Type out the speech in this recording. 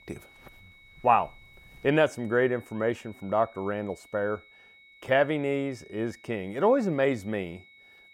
Wow. Isn't that some great information from Dr. Randall Spare? Calving ease is king. It always amazed me